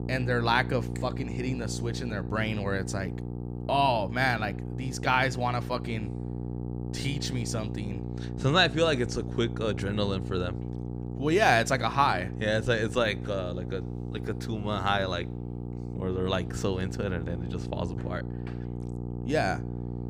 and their lack of fucking hitting the switch in their brain, where it's like, oh man, like these guys want to fucking teach me something. Sometimes I feel like it's a quick adrenaline for them. Well, yeah, it's like a high. Yeah, it's like it's like uh, like a like a two month high, like where they're like so into it, and then it just falls apart. Yeah.